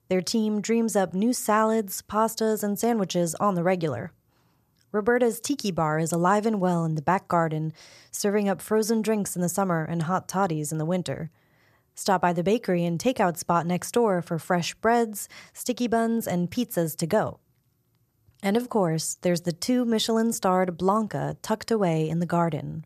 Their team dreams up new salads, pastas, and sandwiches on the regular. Roberta's Tiki Bar is alive and well in the back garden, serving up frozen drinks in the summer and hot toddies in the winter. Stop by the bakery and takeout spot next door for fresh breads, sticky buns, and pizzas to go. And of course, there's the two Michelin starred Blanca tucked away in the garden